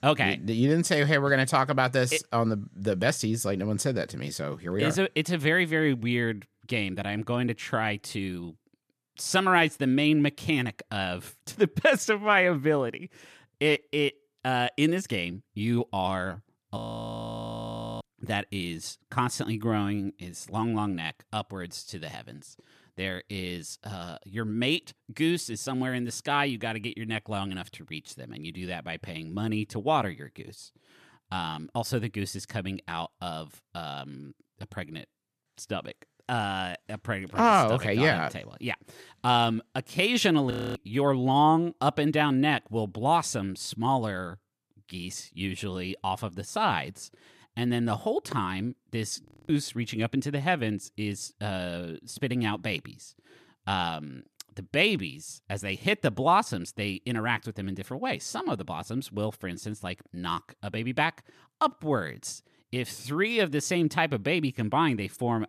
Okay. You, you didn't say, hey, we're going to talk about this it, on the, the besties. Like, no one said that to me. So here we it's are. A, it's a very, very weird game that i'm going to try to summarize the main mechanic of to the best of my ability it, it, uh, in this game you are a that is constantly growing its long long neck upwards to the heavens there is uh, your mate goose is somewhere in the sky you got to get your neck long enough to reach them and you do that by paying money to water your goose um, also the goose is coming out of um, a pregnant stomach uh, a pregnant. Oh, okay, on yeah. The table, yeah. Um, occasionally, your long up and down neck will blossom smaller geese, usually off of the sides, and then the whole time, this goose reaching up into the heavens is uh spitting out babies. Um, the babies as they hit the blossoms, they interact with them in different ways. Some of the blossoms will, for instance, like knock a baby back upwards. If 3 of the same type of baby combine they form